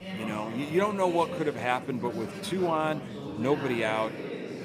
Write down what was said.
you know you, you don't know what could have happened but with two on nobody out